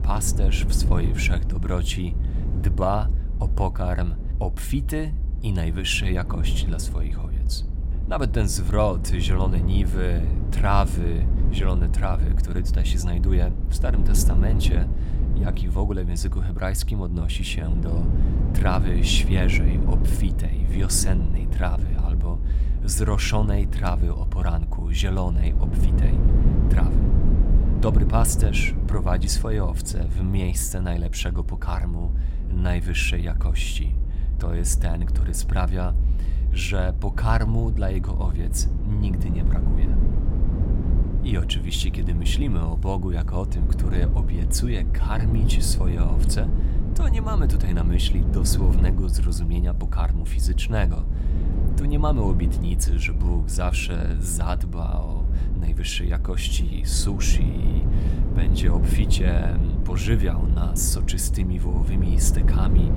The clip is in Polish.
pasterz w swojej wszech dobroci dba o pokarm obfity i najwyższej jakości dla swoich owiec. Nawet ten zwrot zielone niwy, trawy, zielone trawy, który tutaj się znajduje w Starym Testamencie, jak i w ogóle w języku hebrajskim, odnosi się do trawy świeżej, obfitej, wiosennej trawy albo zroszonej trawy o poranku, zielonej, obfitej trawy. Dobry pasterz prowadzi swoje owce w miejsce najlepszego pokarmu, najwyższej jakości. To jest ten, który sprawia, że pokarmu dla jego owiec nigdy nie brakuje. I oczywiście, kiedy myślimy o Bogu jako o tym, który obiecuje karmić swoje owce, to nie mamy tutaj na myśli dosłownego zrozumienia pokarmu fizycznego. Tu nie mamy obietnicy, że Bóg zawsze zadba o najwyższej jakości sushi i będzie obficie pożywiał nas soczystymi wołowymi stekami.